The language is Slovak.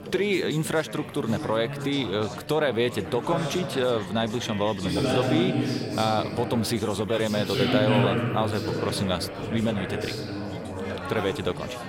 tri infraštruktúrne projekty, ktoré viete dokončiť v najbližšom volebnom období a potom si ich rozoberieme do detajlov. Naozaj poprosím vás, vymenujte tri, ktoré viete dokončiť.